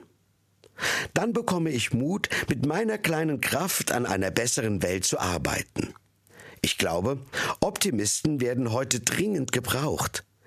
Dann bekomme ich Mut, mit meiner kleinen Kraft an einer besseren Welt zu arbeiten. Ich glaube, Optimisten werden heute dringend gebraucht,